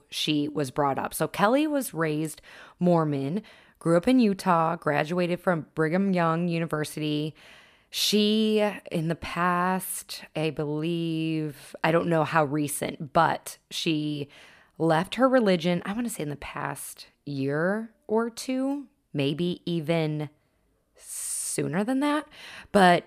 she was brought up. So, Kelly was raised Mormon, grew up in Utah, graduated from Brigham Young University. She, in the past, I believe, I don't know how recent, but she left her religion, I want to say in the past year or two, maybe even sooner than that. But